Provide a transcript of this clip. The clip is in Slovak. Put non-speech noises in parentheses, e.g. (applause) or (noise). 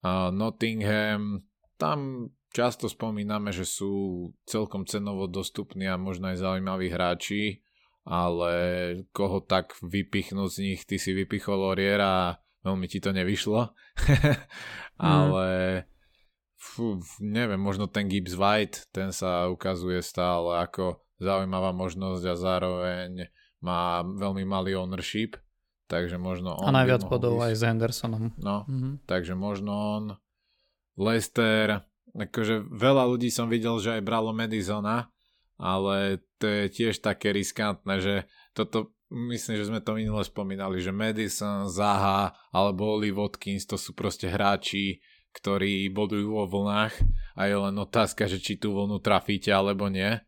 Nottingham. Tam často spomíname, že sú celkom cenovo dostupní a možno aj zaujímaví hráči, ale koho tak vypichnúť z nich? Ty si vypichol oriera a veľmi ti to nevyšlo. (laughs) mm. Ale... Fú, fú, neviem, možno ten Gibbs White, ten sa ukazuje stále ako zaujímavá možnosť a zároveň má veľmi malý ownership, takže možno on... A najviac podol aj s Andersonom. No, mm-hmm. takže možno on... Lester, akože veľa ľudí som videl, že aj bralo Medizona, ale to je tiež také riskantné, že toto, myslím, že sme to minule spomínali, že Medison, Zaha alebo Oli Watkins, to sú proste hráči, ktorí bodujú vo vlnách a je len otázka, že či tú vlnu trafíte alebo nie.